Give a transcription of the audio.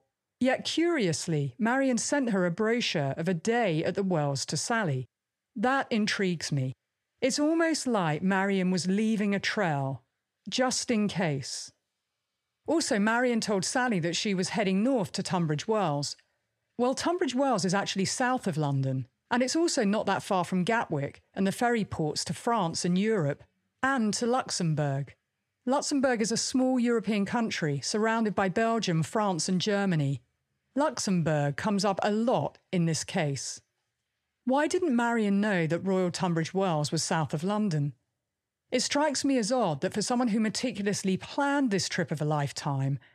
Yet, curiously, Marion sent her a brochure of a day at the Wells to Sally. That intrigues me. It's almost like Marion was leaving a trail, just in case. Also, Marion told Sally that she was heading north to Tunbridge Wells. Well, Tunbridge Wells is actually south of London, and it's also not that far from Gatwick and the ferry ports to France and Europe and to Luxembourg. Luxembourg is a small European country surrounded by Belgium, France and Germany. Luxembourg comes up a lot in this case. Why didn't Marion know that Royal Tunbridge Wells was south of London? It strikes me as odd that for someone who meticulously planned this trip of a lifetime,